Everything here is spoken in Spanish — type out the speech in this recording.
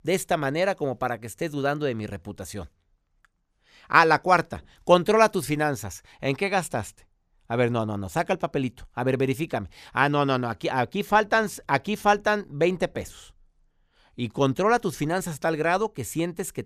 de esta manera como para que estés dudando de mi reputación. A ah, la cuarta, controla tus finanzas. ¿En qué gastaste? A ver, no, no, no, saca el papelito. A ver, verifícame. Ah, no, no, no, aquí, aquí, faltan, aquí faltan 20 pesos. Y controla tus finanzas a tal grado que sientes que